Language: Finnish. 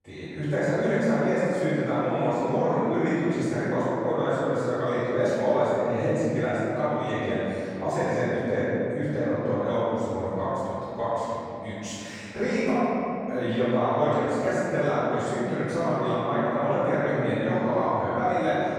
Yhteensä yhdeksää miestä syytetään muun muassa murhan yrityksistä rikoskokonaisuudessa, joka liittyy espoolaisten ja helsinkiläisten katujengien aseelliseen yhteen, yhteenottoon elokuussa vuonna 2021. Riita, jota oikeudessa käsitellään, oli syttynyt saman illan aikana molempien ryhmien johtohahmojen välille.